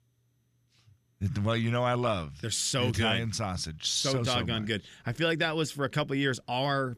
it, well you know i love they're so Italian good sausage so, so doggone so good i feel like that was for a couple of years our